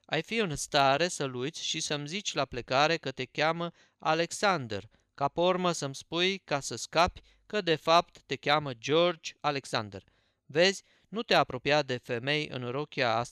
Ai fi în stare să-l uiți și să-mi zici la plecare că te cheamă Alexander, ca pormă să-mi spui ca să scapi că de fapt te cheamă George Alexander. Vezi, nu te apropia de femei în rochea